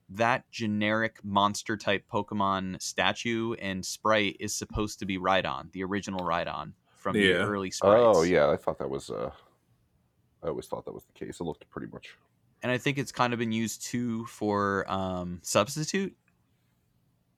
that generic monster type Pokemon statue and sprite is supposed to be Rhydon, the original Rhydon from yeah. the early sprites. Oh, yeah. I thought that was, uh, I always thought that was the case. It looked pretty much. And I think it's kind of been used too for um, Substitute.